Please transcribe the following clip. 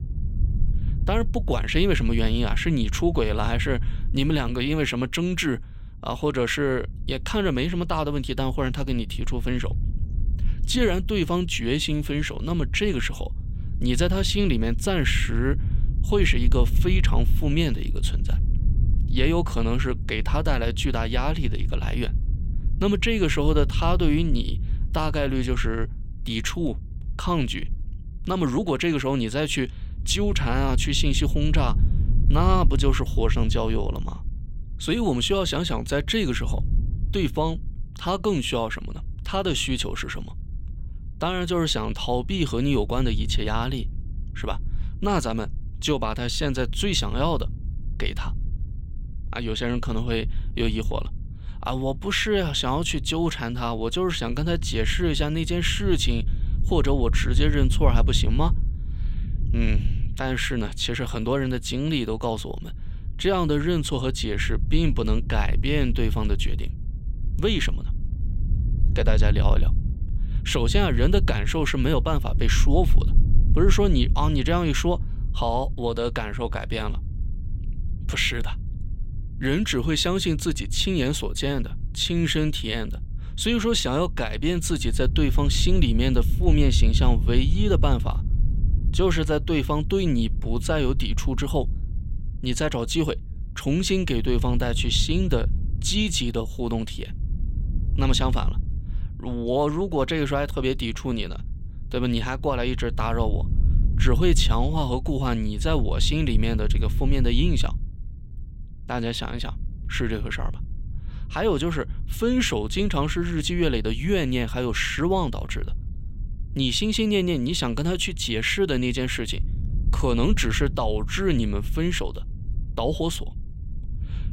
当然，不管是因为什么原因啊，是你出轨了，还是你们两个因为什么争执啊，或者是也看着没什么大的问题，但忽然他跟你提出分手。既然对方决心分手，那么这个时候你在他心里面暂时会是一个非常负面的一个存在，也有可能是给他带来巨大压力的一个来源。那么这个时候的他对于你大概率就是抵触、抗拒。那么如果这个时候你再去，纠缠啊，去信息轰炸，那不就是火上浇油了吗？所以我们需要想想，在这个时候，对方他更需要什么呢？他的需求是什么？当然就是想逃避和你有关的一切压力，是吧？那咱们就把他现在最想要的给他。啊，有些人可能会有疑惑了啊，我不是想要去纠缠他，我就是想跟他解释一下那件事情，或者我直接认错还不行吗？嗯，但是呢，其实很多人的经历都告诉我们，这样的认错和解释并不能改变对方的决定。为什么呢？给大家聊一聊。首先啊，人的感受是没有办法被说服的，不是说你啊，你这样一说，好，我的感受改变了，不是的，人只会相信自己亲眼所见的、亲身体验的。所以说，想要改变自己在对方心里面的负面形象，唯一的办法。就是在对方对你不再有抵触之后，你再找机会重新给对方带去新的积极的互动体验。那么相反了，我如果这个时候还特别抵触你呢，对吧？你还过来一直打扰我，只会强化和固化你在我心里面的这个负面的印象。大家想一想，是这回事儿吧？还有就是，分手经常是日积月累的怨念还有失望导致的。你心心念念你想跟他去解释的那件事情，可能只是导致你们分手的导火索